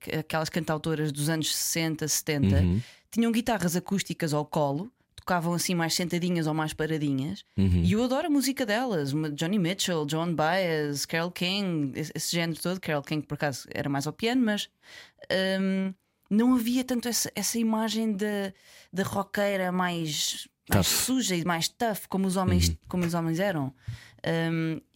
aquelas cantautoras dos anos 60, 70, tinham guitarras acústicas ao colo tocavam assim mais sentadinhas ou mais paradinhas, uhum. e eu adoro a música delas: Johnny Mitchell, John Baez, Carol King, esse género todo. Carol King, por acaso, era mais ao piano, mas um, não havia tanto essa, essa imagem da roqueira mais, mais suja e mais tough, como os homens, uhum. como os homens eram, um,